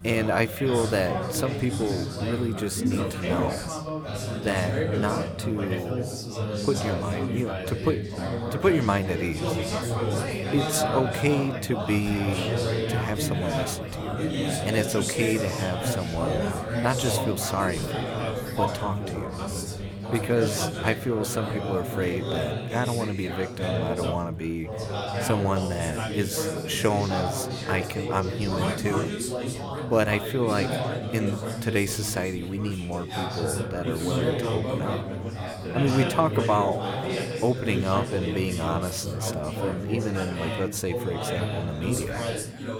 and I feel that some people really just need to know that not to put your mind you know to put to put your mind at ease it's okay to be to have someone listen to you and it's okay to have someone not just feel sorry for you but talk to you because i feel some people are afraid that i don't want to be a victim i don't want to be someone that is shown as i can i'm human too but i feel like in today's society, we need more people that are willing to open up. I mean, we talk about opening up and being honest and stuff, and even in like, let's say, for example, in the media.